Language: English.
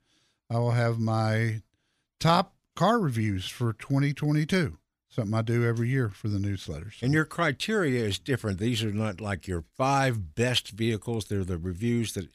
I will have my top car reviews for 2022. Something I do every year for the newsletters. So. And your criteria is different. These are not like your five best vehicles. They're the reviews that.